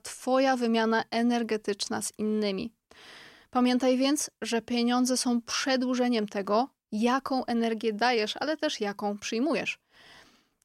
Twoja wymiana energetyczna z innymi. Pamiętaj więc, że pieniądze są przedłużeniem tego, jaką energię dajesz, ale też jaką przyjmujesz.